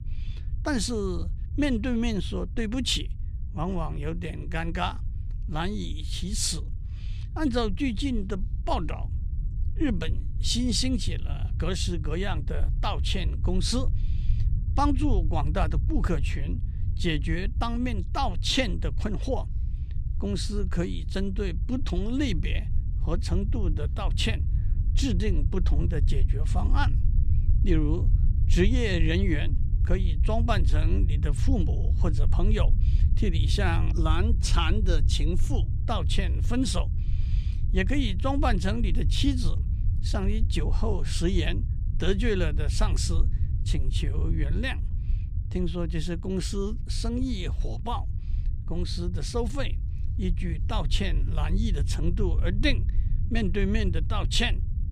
，但是面对面说对不起，往往有点尴尬，难以启齿。按照最近的报道，日本新兴起了各式各样的道歉公司，帮助广大的顾客群解决当面道歉的困惑。公司可以针对不同类别和程度的道歉，制定不同的解决方案。例如，职业人员可以装扮成你的父母或者朋友，替你向难缠的情妇道歉分手；也可以装扮成你的妻子，向你酒后失言得罪了的上司请求原谅。听说这是公司生意火爆，公司的收费依据道歉难易的程度而定，面对面的道歉